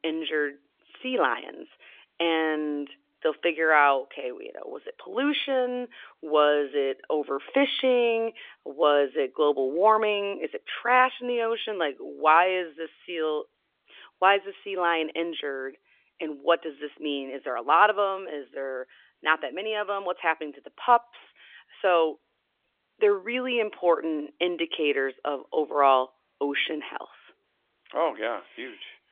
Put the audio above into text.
injured sea lions. And They'll figure out, okay, you know, was it pollution? Was it overfishing? Was it global warming? Is it trash in the ocean? Like, why is this seal, why is the sea lion injured? And what does this mean? Is there a lot of them? Is there not that many of them? What's happening to the pups? So they're really important indicators of overall ocean health. Oh, yeah, huge.